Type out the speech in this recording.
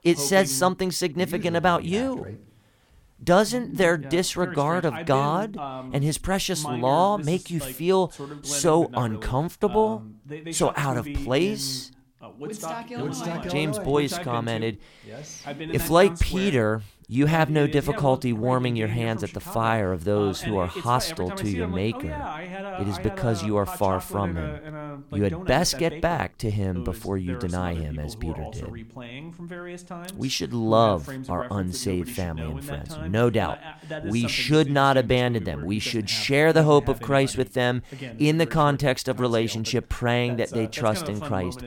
it says something significant about you. Doesn't their disregard of God and His precious law make you feel so uncomfortable, so out of place? James Boyce commented If, like Peter, you have no difficulty warming your hands at the fire of those who are hostile to your Maker. It is because you are far from Him. You had best get back to Him before you deny Him, as Peter did. We should love our unsaved family and friends, no doubt. We should not abandon them. We should share the hope of Christ with them in the context of relationship, praying that they trust in Christ.